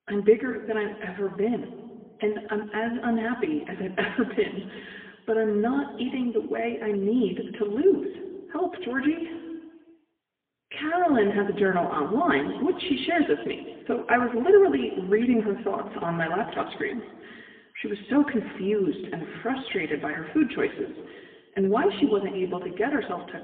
I'm bigger than I've ever been. And I'm as unhappy as I've ever been, but I'm not eating the way I need to lose. Help, Georgie! Carolyn has a journal online, which she shares with me, so I was literally reading her thoughts on my laptop screen. She was so confused and frustrated by her food choices and why she wasn't able to get herself to